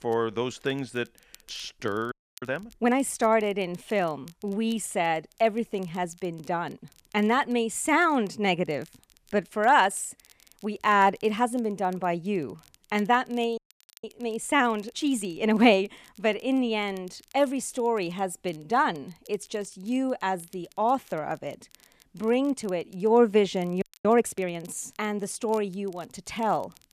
for those things that stir them when i started in film we said everything has been done and that may sound negative but for us we add it hasn't been done by you and that may may sound cheesy in a way but in the end every story has been done it's just you as the author of it Bring to it your vision, your experience, and the story you want to tell.